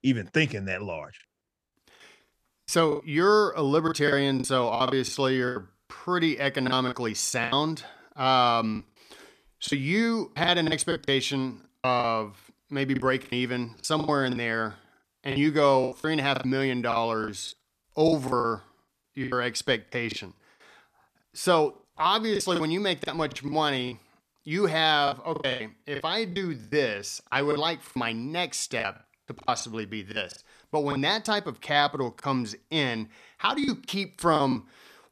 even thinking that large. So you're a libertarian so obviously you're pretty economically sound um so you had an expectation of maybe breaking even somewhere in there and you go three and a half million dollars over. Your expectation. So obviously, when you make that much money, you have, okay, if I do this, I would like for my next step to possibly be this. But when that type of capital comes in, how do you keep from